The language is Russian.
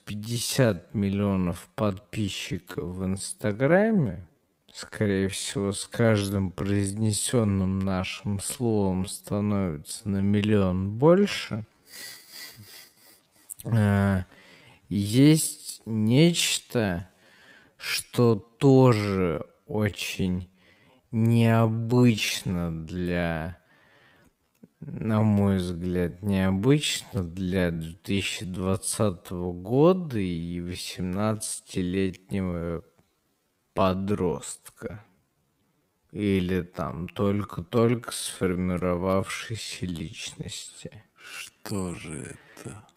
50 миллионов подписчиков в Инстаграме. Скорее всего, с каждым произнесенным нашим словом становится на миллион больше. Есть нечто, что тоже очень необычно для, на мой взгляд, необычно для 2020 года и 18-летнего подростка. Или там только-только сформировавшейся личности. Что же это?